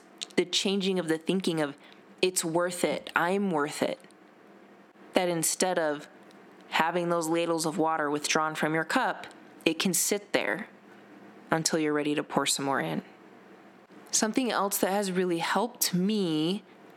the changing of the thinking of it's worth it, I'm worth it, that instead of having those ladles of water withdrawn from your cup, it can sit there until you're ready to pour some more in. Something else that has really helped me